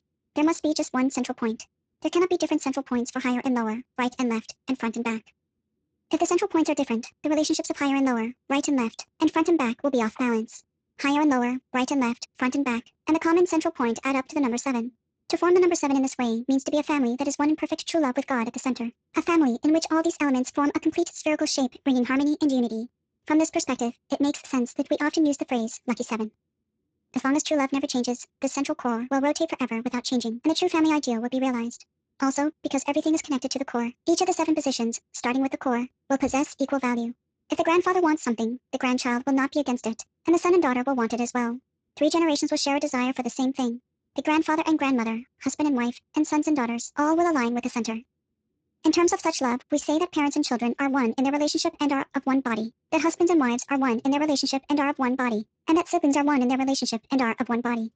There must be just one central point. There cannot be different central points for higher and lower, right and left, and front and back. If the central points are different, the relationships of higher and lower, right and left, and front and back will be off balance. Higher and lower, right and left, front and back, and the common central point add up to the number 7 to form the number 7 in this way means to be a family that is one in perfect true love with god at the center a family in which all these elements form a complete spherical shape bringing harmony and unity from this perspective it makes sense that we often use the phrase lucky 7 as long as true love never changes the central core will rotate forever without changing and the true family ideal will be realized also because everything is connected to the core each of the seven positions Starting with the core, will possess equal value. If the grandfather wants something, the grandchild will not be against it, and the son and daughter will want it as well. Three generations will share a desire for the same thing. The grandfather and grandmother, husband and wife, and sons and daughters all will align with the center. In terms of such love, we say that parents and children are one in their relationship and are of one body. That husbands and wives are one in their relationship and are of one body, and that siblings are one in their relationship and are of one body.